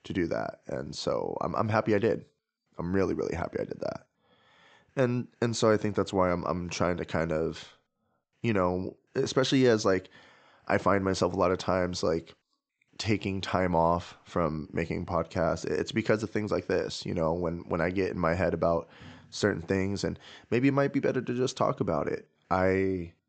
to do that. And so I'm I'm happy I did. I'm really, really happy I did that. And and so I think that's why I'm I'm trying to kind of you know, especially as like I find myself a lot of times like taking time off from making podcasts. It's because of things like this, you know, when when I get in my head about certain things and maybe it might be better to just talk about it. I